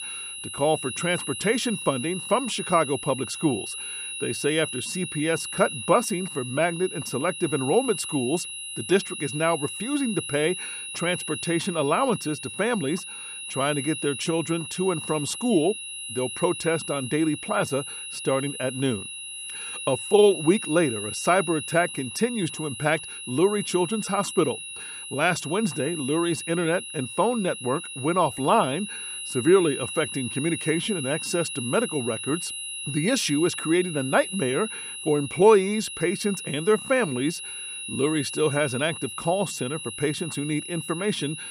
to call for transportation funding from Chicago Public Schools. They say after CPS cut busing for magnet and selective enrollment schools, the district is now refusing to pay transportation allowances to families trying to get their children to and from school. They'll protest on Daly Plaza starting at noon. A full week later, a cyber attack continues to impact Lurie Children's Hospital. Last Wednesday, Lurie's internet and phone network went offline, severely affecting communication and access to medical records. The issue has is created a nightmare for employees, patients, and their families. Lurie still has an active call center for patients who need information